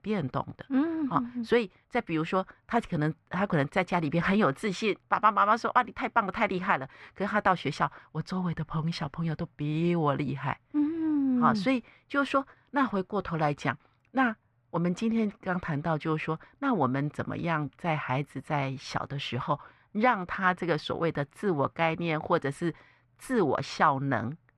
变动的，嗯、哦、好。所以再比如说，他可能他可能在家里边很有自信，爸爸妈妈说啊你太棒了，太厉害了。可是他到学校，我周围的朋友小朋友都比我厉害，嗯。啊，所以就是说，那回过头来讲，那我们今天刚谈到，就是说，那我们怎么样在孩子在小的时候，让他这个所谓的自我概念或者是自我效能